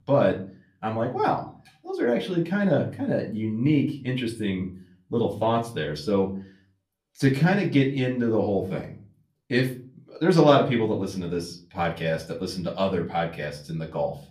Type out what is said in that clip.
but i'm like wow those are actually kind of kind of unique interesting little thoughts there so to kind of get into the whole thing, if there's a lot of people that listen to this podcast that listen to other podcasts in the golf